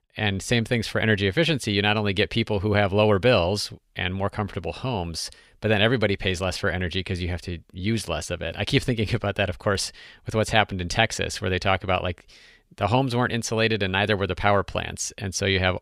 And same things for energy efficiency. You not only get people who have lower bills and more comfortable homes, but then everybody pays less for energy because you have to use less of it. I keep thinking about that, of course, with what's happened in Texas, where they talk about like the homes weren't insulated and neither were the power plants. And so you have